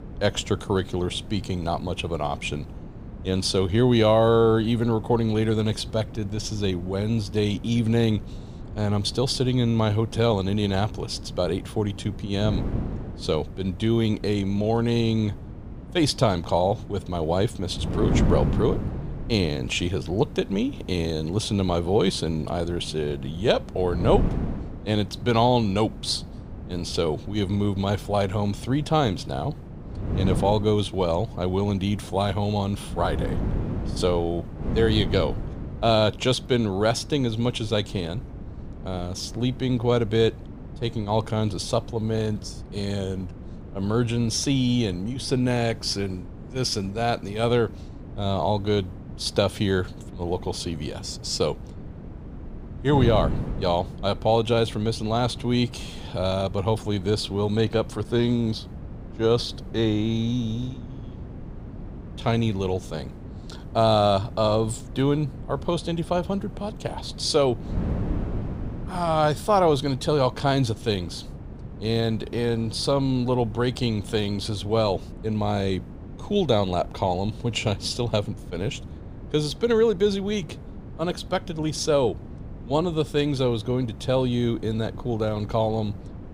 extracurricular speaking not much of an option and so here we are even recording later than expected this is a wednesday evening and i'm still sitting in my hotel in indianapolis it's about 8.42 p.m so been doing a morning facetime call with my wife mrs pruitt chabrel pruitt and she has looked at me and listened to my voice and either said yep or nope and it's been all nope's and so we have moved my flight home three times now. And if all goes well, I will indeed fly home on Friday. So there you go. Uh, just been resting as much as I can, uh, sleeping quite a bit, taking all kinds of supplements and emergency and mucinex and this and that and the other. Uh, all good stuff here from the local CVS. So here we are. Y'all, I apologize for missing last week, uh, but hopefully this will make up for things. Just a tiny little thing uh, of doing our post Indy Five Hundred podcast. So uh, I thought I was going to tell you all kinds of things, and and some little breaking things as well in my cool down lap column, which I still haven't finished because it's been a really busy week, unexpectedly so. One of the things I was going to tell you in that cool down column